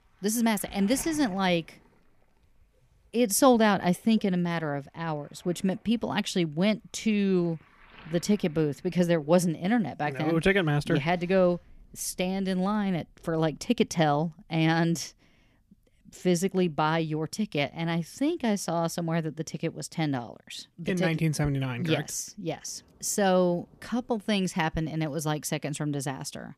This is massive, and this isn't like it sold out. I think in a matter of hours, which meant people actually went to the ticket booth because there wasn't internet back no, then. We Ticketmaster. You had to go stand in line at, for like ticket tell and physically buy your ticket. And I think I saw somewhere that the ticket was ten dollars in nineteen seventy nine. Yes, yes. So a couple things happened, and it was like seconds from disaster.